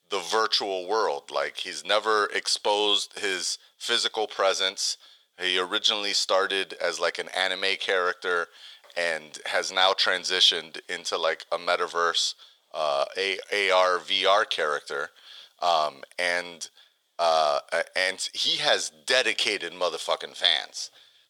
the virtual world like he's never exposed his physical presence. He originally started as like an anime character and has now transitioned into like a metaverse. Uh, A- AR, VR character um, and uh, and he has dedicated motherfucking fans.